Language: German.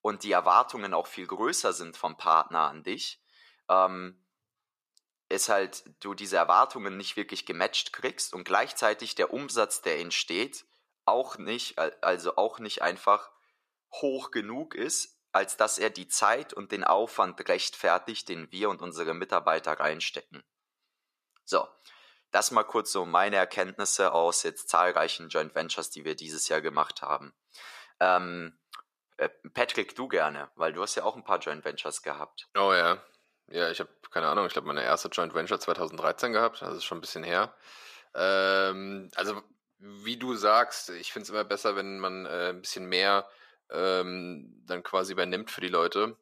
und die Erwartungen auch viel größer sind vom Partner an dich, ähm, ist halt du diese Erwartungen nicht wirklich gematcht kriegst und gleichzeitig der Umsatz, der entsteht, auch nicht also auch nicht einfach hoch genug ist, als dass er die Zeit und den Aufwand rechtfertigt, den wir und unsere Mitarbeiter reinstecken. So, das mal kurz so meine Erkenntnisse aus jetzt zahlreichen Joint Ventures, die wir dieses Jahr gemacht haben. Ähm, Patrick, du gerne, weil du hast ja auch ein paar Joint Ventures gehabt. Oh ja, ja, ich habe keine Ahnung. Ich glaube, meine erste Joint Venture 2013 gehabt. Das ist schon ein bisschen her. Ähm, also wie du sagst, ich finde es immer besser, wenn man äh, ein bisschen mehr ähm, dann quasi übernimmt für die Leute